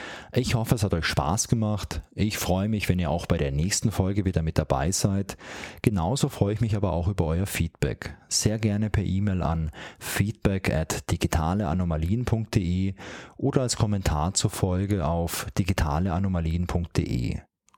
Ich hoffe, es hat euch Spaß gemacht. Ich freue mich, wenn ihr auch bei der nächsten Folge wieder mit dabei seid. Genauso freue ich mich aber auch über euer Feedback. Sehr gerne per E-Mail an feedback at oder als Kommentar zur Folge auf digitaleanomalien.de.